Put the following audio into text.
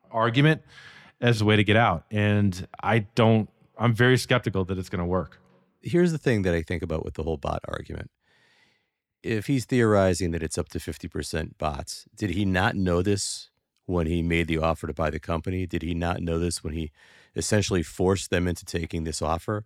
argument as a way to get out and i don't i'm very skeptical that it's going to work here's the thing that i think about with the whole bot argument if he's theorizing that it's up to 50% bots did he not know this when he made the offer to buy the company did he not know this when he essentially forced them into taking this offer